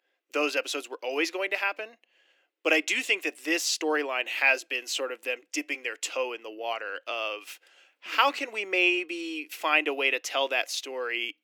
those episodes were always going to happen but i do think that this storyline has been sort of them dipping their toe in the water of mm-hmm. how can we maybe find a way to tell that story